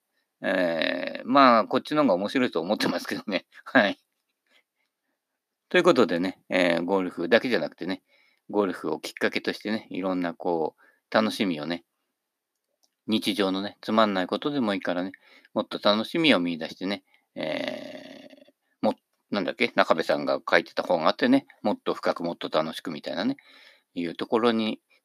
えー、まあ、こっちの方が面白いと思ってますけどね。はい。ということでね、えー、ゴルフだけじゃなくてね、ゴルフをきっかけとしてね、いろんなこう、楽しみをね、日常のね、つまんないことでもいいからね、もっと楽しみを見出してね、えー、も、なんだっけ、中部さんが書いてた本があってね、もっと深く、もっと楽しくみたいなね、いうところに